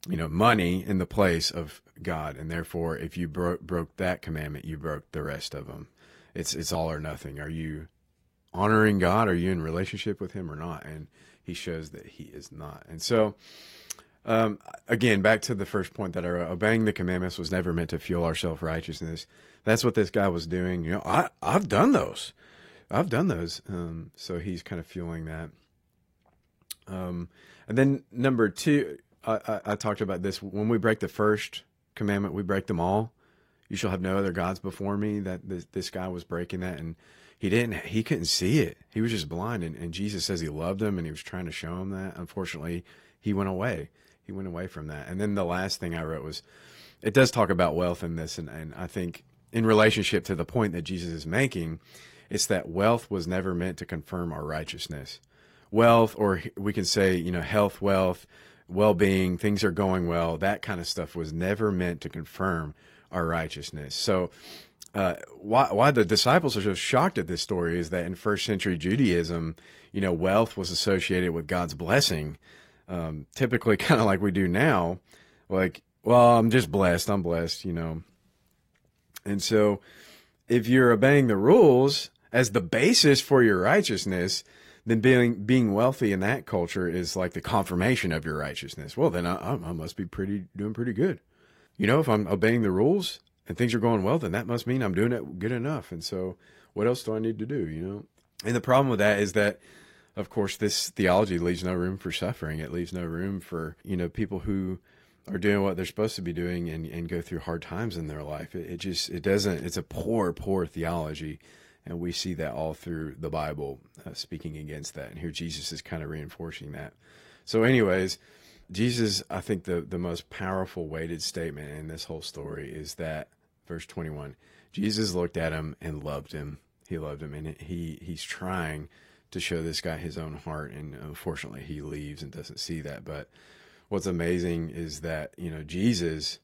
You know, money in the place of God, and therefore, if you broke, broke that commandment, you broke the rest of them. It's it's all or nothing. Are you honoring God? Are you in relationship with Him or not? And He shows that He is not. And so, um, again, back to the first point that I wrote, obeying the commandments was never meant to fuel our self righteousness. That's what this guy was doing. You know, I I've done those, I've done those. Um, so he's kind of fueling that. Um, and then number two. I I talked about this. When we break the first commandment, we break them all. You shall have no other gods before me. That this this guy was breaking that and he didn't, he couldn't see it. He was just blind. And and Jesus says he loved him and he was trying to show him that. Unfortunately, he went away. He went away from that. And then the last thing I wrote was it does talk about wealth in this. and, And I think in relationship to the point that Jesus is making, it's that wealth was never meant to confirm our righteousness. Wealth, or we can say, you know, health, wealth well-being things are going well that kind of stuff was never meant to confirm our righteousness so uh, why, why the disciples are so shocked at this story is that in first century judaism you know wealth was associated with god's blessing um, typically kind of like we do now like well i'm just blessed i'm blessed you know and so if you're obeying the rules as the basis for your righteousness then being, being wealthy in that culture is like the confirmation of your righteousness well then I, I must be pretty doing pretty good you know if i'm obeying the rules and things are going well then that must mean i'm doing it good enough and so what else do i need to do you know. and the problem with that is that of course this theology leaves no room for suffering it leaves no room for you know people who are doing what they're supposed to be doing and, and go through hard times in their life it, it just it doesn't it's a poor poor theology. And we see that all through the Bible, uh, speaking against that, and here Jesus is kind of reinforcing that. So, anyways, Jesus—I think the the most powerful, weighted statement in this whole story is that verse 21. Jesus looked at him and loved him. He loved him, and he—he's trying to show this guy his own heart. And unfortunately, he leaves and doesn't see that. But what's amazing is that you know